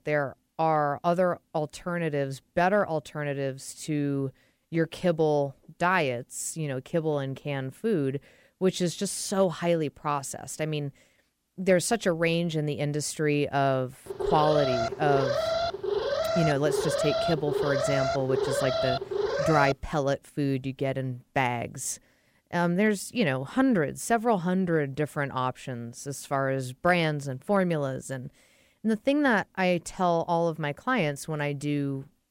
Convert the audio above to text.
there are other alternatives, better alternatives to your kibble diets, you know, kibble and canned food, which is just so highly processed. I mean, there's such a range in the industry of quality of you know let's just take kibble for example which is like the dry pellet food you get in bags um, there's you know hundreds several hundred different options as far as brands and formulas and, and the thing that i tell all of my clients when i do